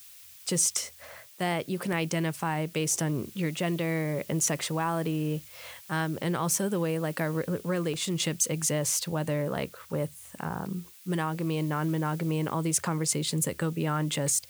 just that you can identify based on your gender and sexuality um, and also the way like our re- relationships exist whether like with um, monogamy and non-monogamy and all these conversations that go beyond just